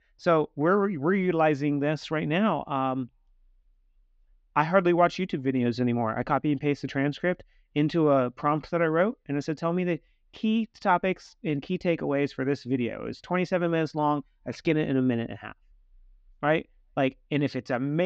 so we're we're utilizing this right now um i hardly watch youtube videos anymore i copy and paste the transcript into a prompt that i wrote and it said tell me the Key topics and key takeaways for this video is 27 minutes long. I skin it in a minute and a half, right? Like, and if it's